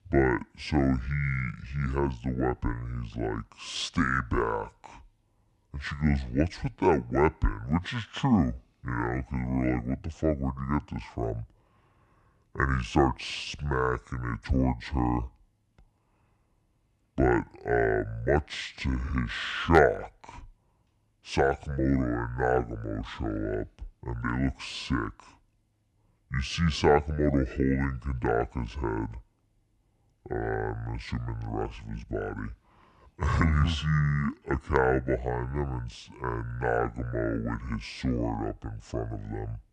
But so he he has the weapon. and He's like, "Stay back," and she goes, "What's with that weapon?" Which is true, you know, because we're like, "What the fuck? Where'd you get this from?" And he starts smacking it towards her. But uh, much to his shock, Sakamoto and Nagumo show up, and they look sick. You see Sakamoto holding Kondaka's head, uh, I'm assuming the rest of his body, and mm-hmm. you see a cow behind them, and, and Nagumo with his sword up in front of them.